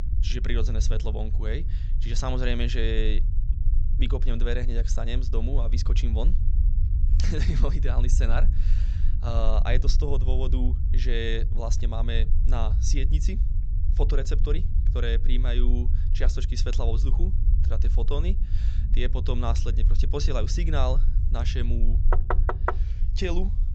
Čiže prirodzené svetlo vonku. Hej. Čiže samozrejme, že vykopnem dvere hneď, ak vstanem z domu a vyskočím von. To je môj ideálny scenár. A je to z toho dôvodu, že vlastne máme na sietnici fotoreceptory, ktoré príjmajú čiastočky svetla vo vzduchu, teda tie fotóny. Mm-hmm. Tie potom následne proste posielajú signál našemu telu,